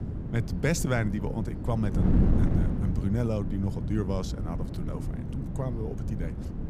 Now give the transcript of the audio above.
Met de beste wijnen die we, want ik kwam met een, een, een Brunello die nogal duur was en daar hadden we het toen over. En toen kwamen we op het idee,